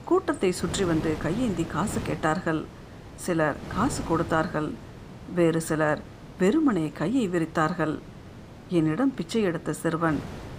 கூட்டத்தை சுற்றி வந்து கையேந்தி காசு கேட்டார்கள் சிலர் காசு கொடுத்தார்கள் வேறு சிலர் வெறுமனே கையை விரித்தார்கள் என்னிடம் பிச்சை எடுத்த சிறுவன்